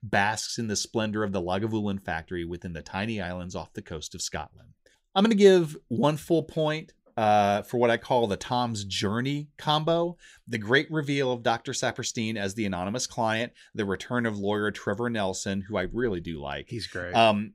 basks in the splendor of the Lagavulin factory within the tiny islands off the coast of Scotland. I'm going to give 1 full point uh, for what I call the Tom's Journey combo, the great reveal of Dr. Saperstein as the anonymous client, the return of lawyer Trevor Nelson, who I really do like. He's great. Um,